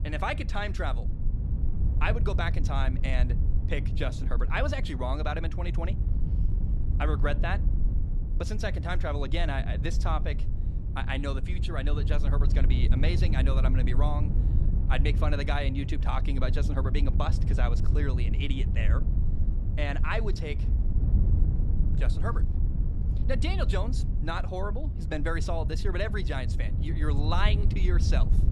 And if I could time travel, I would go back in time and pick Justin Herbert. I was actually wrong about him in 2020. I regret that. But since I can time travel again, I, I, this topic, I, I know the future. I know that Justin Herbert's going to be amazing. I know that I'm going to be wrong. I'd make fun of the guy on YouTube talking about Justin Herbert being a bust because I was clearly an idiot there. And I would take Justin Herbert. Now, Daniel Jones, not horrible. He's been very solid this year, but every Giants fan, you're lying to yourself